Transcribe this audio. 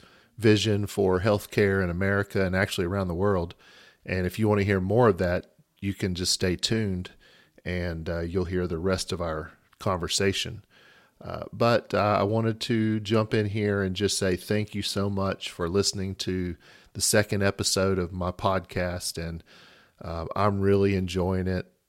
vision for healthcare in America and actually around the world and if you want to hear more of that you can just stay tuned and uh, you'll hear the rest of our conversation. Uh, but uh, I wanted to jump in here and just say thank you so much for listening to the second episode of my podcast and uh, I'm really enjoying it.